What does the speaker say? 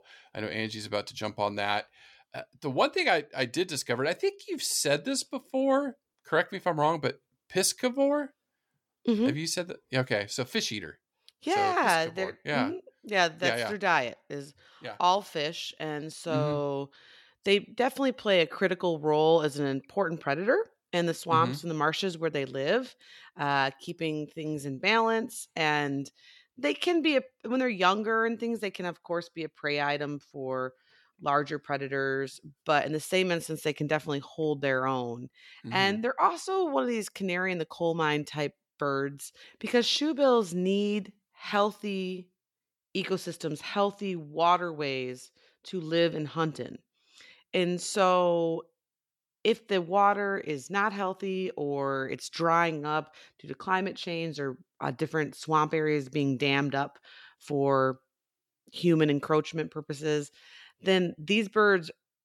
I know Angie's about to jump on that. Uh, the one thing I I did discover, and I think you've said this before. Correct me if I'm wrong, but piscivore mm-hmm. have you said that yeah, okay so fish eater yeah so yeah. Mm-hmm. yeah that's yeah, yeah. their diet is yeah. all fish and so mm-hmm. they definitely play a critical role as an important predator in the swamps mm-hmm. and the marshes where they live uh, keeping things in balance and they can be a, when they're younger and things they can of course be a prey item for Larger predators, but in the same instance, they can definitely hold their own. Mm-hmm. And they're also one of these canary in the coal mine type birds because shoebills need healthy ecosystems, healthy waterways to live and hunt in. And so if the water is not healthy or it's drying up due to climate change or uh, different swamp areas being dammed up for human encroachment purposes then these birds